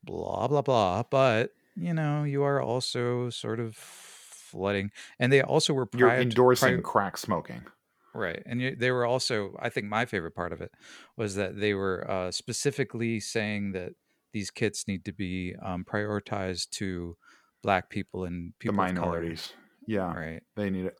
blah, blah, blah. But you know, you are also sort of flooding. And they also were You're endorsing prior- crack smoking. Right. And they were also, I think my favorite part of it was that they were uh, specifically saying that these kits need to be um, prioritized to black people and people, the minorities. Of color yeah right they need it